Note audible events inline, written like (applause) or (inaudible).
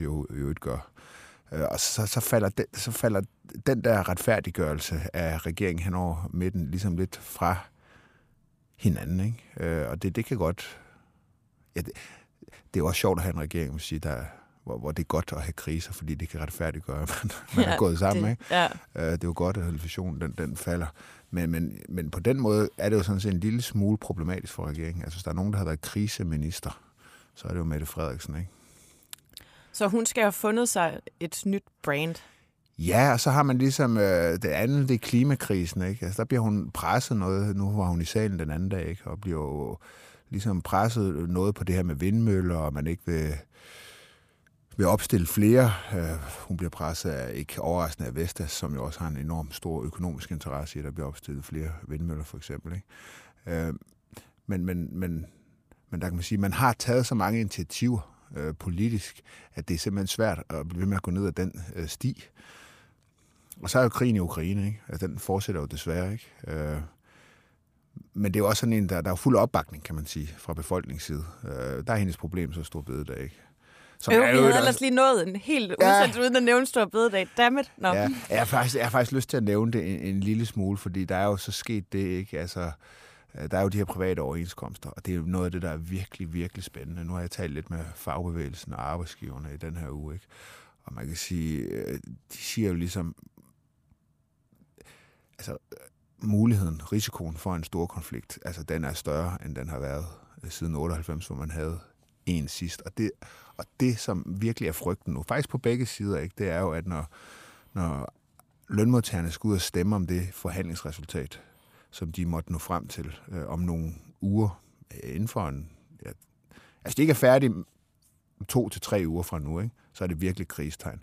jo, jo ikke gør. Og så, så, falder den, så falder den der retfærdiggørelse af regeringen henover midten ligesom lidt fra hinanden. Ikke? Og det, det, kan godt... Ja, det, det, er jo også sjovt at have en regering, sige, der, hvor, hvor, det er godt at have kriser, fordi det kan retfærdiggøre, at ja, (laughs) man har gået sammen. Det, ja. ikke? Uh, det er jo godt, at den, den falder. Men, men, men, på den måde er det jo sådan set en lille smule problematisk for regeringen. Altså, hvis der er nogen, der har været kriseminister, så er det jo Mette Frederiksen. Ikke? Så hun skal have fundet sig et nyt brand? Ja, og så har man ligesom øh, det andet, det er klimakrisen. Ikke? Altså, der bliver hun presset noget, nu var hun i salen den anden dag, ikke? og bliver jo ligesom presset noget på det her med vindmøller, og man ikke vil, vil opstille flere. Øh, hun bliver presset af ikke overraskende af Vestas, som jo også har en enorm stor økonomisk interesse i, at der bliver opstillet flere vindmøller for eksempel. Ikke? Øh, men, men, men, men der kan man sige, man har taget så mange initiativer, Øh, politisk, at det er simpelthen svært at blive med at gå ned ad den øh, sti. Og så er jo krigen i Ukraine, og altså, den fortsætter jo desværre ikke. Øh, men det er jo også sådan en, der, der er fuld opbakning, kan man sige, fra befolkningssiden. Øh, der er hendes problem, så stor der ikke så øh, jeg er jo, ved, der ellers lige nået en helt ja. udsendt uden at nævne det store bøde Ja. Jeg er faktisk, faktisk lyst til at nævne det en, en lille smule, fordi der er jo så sket det, ikke? Altså, der er jo de her private overenskomster, og det er noget af det, der er virkelig, virkelig spændende. Nu har jeg talt lidt med fagbevægelsen og arbejdsgiverne i den her uge, ikke? og man kan sige, de siger jo ligesom, altså muligheden, risikoen for en stor konflikt, altså den er større, end den har været siden 98, hvor man havde en sidst. Og det, og det, som virkelig er frygten nu, faktisk på begge sider, ikke? det er jo, at når, når lønmodtagerne skal ud og stemme om det forhandlingsresultat, som de måtte nå frem til øh, om nogle uger øh, indenfor. Ja, altså, det ikke er færdigt to til tre uger fra nu, ikke? så er det virkelig et krigstegn.